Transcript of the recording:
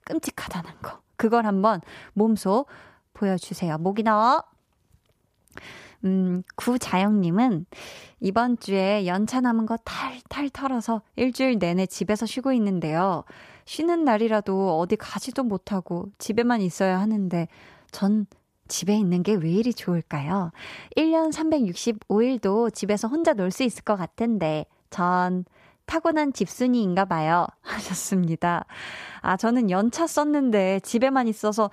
거. 그걸 한번 몸소 보여주세요. 모기 너 음, 구자영님은 이번 주에 연차 남은 거 탈탈 털어서 일주일 내내 집에서 쉬고 있는데요. 쉬는 날이라도 어디 가지도 못하고 집에만 있어야 하는데 전 집에 있는 게왜 이리 좋을까요? 1년 365일도 집에서 혼자 놀수 있을 것 같은데 전 타고난 집순이인가 봐요. 하셨습니다. 아, 저는 연차 썼는데 집에만 있어서